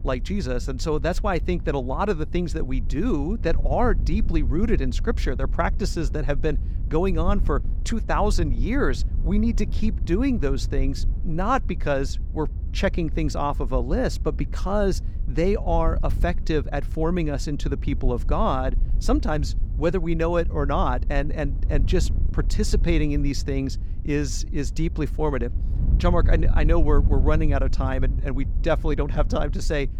like Jesus, and so that's why I think that a lot of the things that we do that are deeply rooted in Scripture—they're practices that have been going on for two thousand years—we need to keep doing those things, not because we're checking things off of a list, but because they are effective at forming us into the people of God. Sometimes, whether we know it or not, and and and just participating in these things is is deeply formative. John mark i, I know we're, we're running out of time and, and we definitely don't have time to say